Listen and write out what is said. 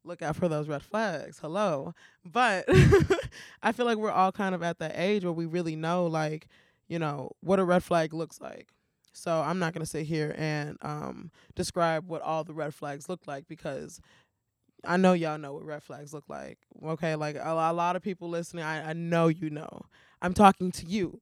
look out for those red flags, hello, but I feel like we're all kind of at that age where we really know like you know what a red flag looks like so i'm not going to sit here and um describe what all the red flags look like because i know y'all know what red flags look like okay like a, a lot of people listening i i know you know i'm talking to you